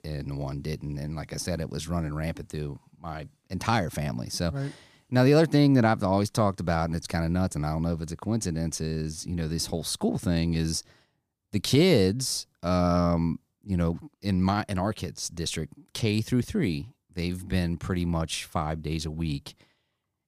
and one didn't. And like I said, it was running rampant through my entire family. So right now the other thing that i've always talked about and it's kind of nuts and i don't know if it's a coincidence is you know this whole school thing is the kids um, you know in, my, in our kids district k through three they've been pretty much five days a week